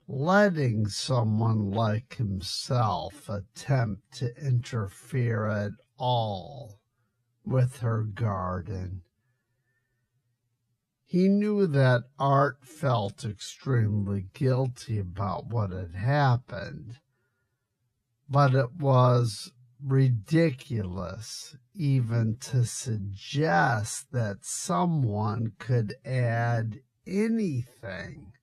letting someone like himself attempt to interfere at all with her garden. He knew that Art felt extremely guilty about what had happened, but it was ridiculous even to suggest that someone could add anything